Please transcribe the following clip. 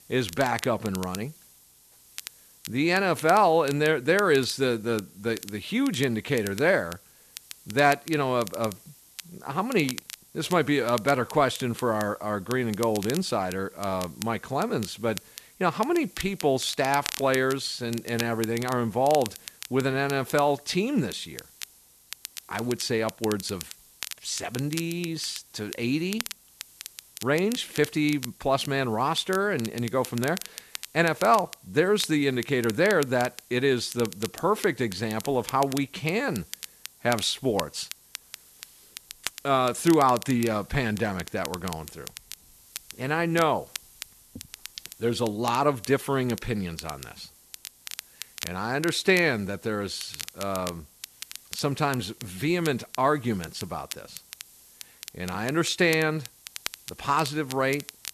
is back up and running. The NFL and there there is the the, the, the huge indicator there that, you know, of, of how many this might be a better question for our, our green and gold insider, uh, Mike Clemens, but you know, how many people, staff players and, and everything are involved with an NFL team this year? I would say upwards of seventies to eighty range, fifty plus man roster and, and you go from there. NFL, there's the indicator there that it is the, the perfect example of how we can have sports uh, throughout the uh, pandemic that we're going through. And I know there's a lot of differing opinions on this. And I understand that there's uh, sometimes vehement arguments about this. And I understand the positive rate